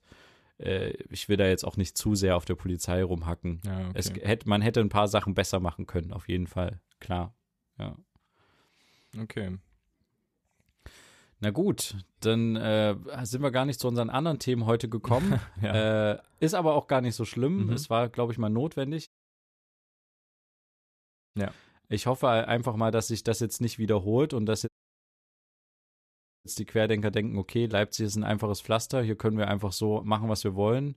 ich will da jetzt auch nicht zu sehr auf der Polizei rumhacken. Ja, okay. es hätt, man hätte ein paar Sachen besser machen können, auf jeden Fall. Klar. Ja. Okay. Na gut, dann äh, sind wir gar nicht zu unseren anderen Themen heute gekommen. ja. äh, ist aber auch gar nicht so schlimm. Mhm. Es war, glaube ich, mal notwendig. Ja. Ich hoffe einfach mal, dass sich das jetzt nicht wiederholt und dass jetzt die Querdenker denken: Okay, Leipzig ist ein einfaches Pflaster, hier können wir einfach so machen, was wir wollen.